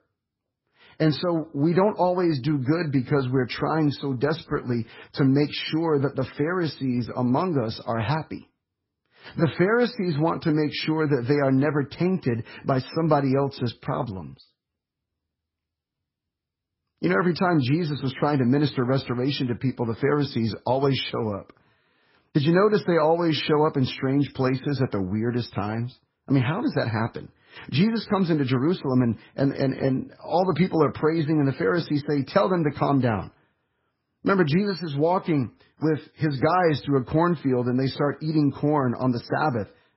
And so we don't always do good because we're trying so desperately to make sure that the Pharisees among us are happy. The Pharisees want to make sure that they are never tainted by somebody else's problems. You know, every time Jesus was trying to minister restoration to people, the Pharisees always show up. Did you notice they always show up in strange places at the weirdest times? I mean, how does that happen? Jesus comes into Jerusalem and, and, and, and all the people are praising, and the Pharisees say, Tell them to calm down. Remember, Jesus is walking with his guys through a cornfield and they start eating corn on the Sabbath.